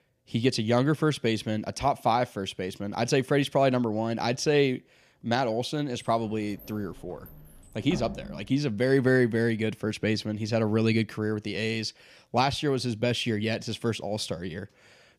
he gets a younger first baseman, a top five first baseman. I'd say Freddie's probably number one. I'd say Matt Olson is probably three or four. Like he's up there. Like he's a very, very, very good first baseman. He's had a really good career with the A's. Last year was his best year yet. It's his first all-star year.